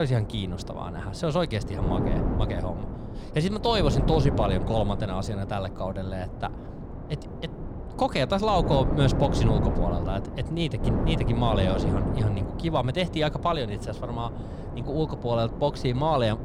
olisi ihan kiinnostavaa nähdä. Se olisi oikeasti ihan makea, makea homma. Ja sitten mä toivoisin tosi paljon kolmantena asiana tälle kaudelle, että et, et, Kokee taas myös boksin ulkopuolelta, että et niitäkin, niitäkin maaleja olisi ihan, ihan niinku kiva. Me tehtiin aika paljon itse asiassa varmaan niinku ulkopuolelta boksiin maaleja,